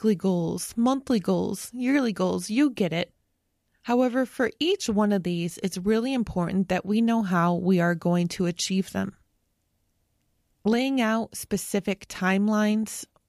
goals, monthly goals, yearly goals, you get it. However, for each one of these, it's really important that we know how we are going to achieve them. Laying out specific timelines